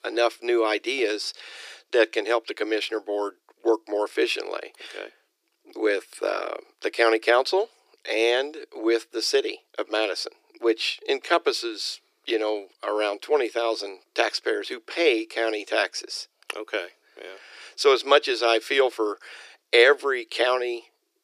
enough new ideas that can help the commissioner board work more efficiently with uh, the county council and with the city of Madison, which encompasses you know around twenty thousand taxpayers who pay county taxes. Okay. Yeah. So as much as I feel for every county